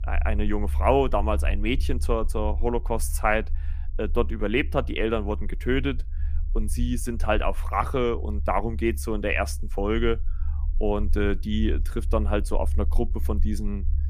eine junge Frau, damals ein Mädchen zur, zur Holocaust-Zeit, dort überlebt hat, die Eltern wurden getötet und sie sind halt auf Rache und darum geht es so in der ersten Folge und äh, die trifft dann halt so auf einer Gruppe von diesen